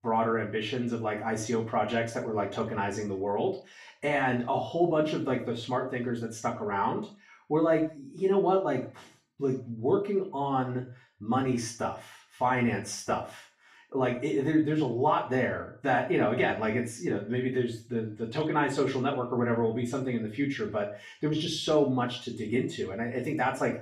broader ambitions of like ico projects that were like tokenizing the world and a whole bunch of like the smart thinkers that stuck around were like you know what like pff, like working on money stuff finance stuff like it, there, there's a lot there that you know. Again, like it's you know maybe there's the the tokenized social network or whatever will be something in the future. But there was just so much to dig into, and I, I think that's like